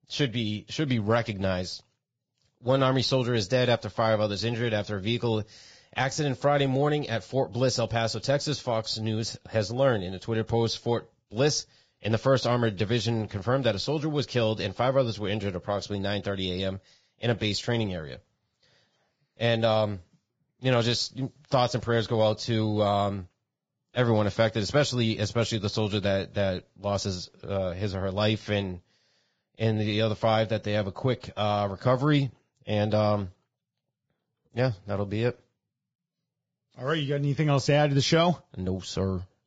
should be should be recognized one army soldier is dead after five others injured after a vehicle accident Friday morning at Fort Bliss El Paso Texas Fox News has learned in a Twitter post Fort Bliss and the first armored division confirmed that a soldier was killed and five others were injured approximately 930 a.m. in a base training area and um, you know just thoughts and prayers go out to um, everyone affected especially especially the soldier that that losses his, uh, his or her life and and the other five that they have a quick uh recovery. And um yeah, that'll be it. All right, you got anything else to add to the show? No, sir.